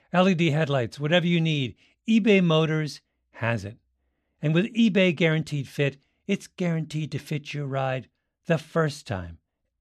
LED headlights, whatever you need, eBay Motors has it. And with eBay Guaranteed Fit, it's guaranteed to fit your ride the first time,